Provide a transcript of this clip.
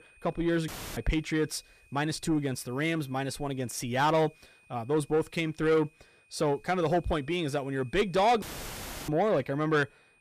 a couple years ago my patriots minus two against the rams minus one against seattle uh, those both came through so kind of the whole point being is that when you're a big dog or more like i remember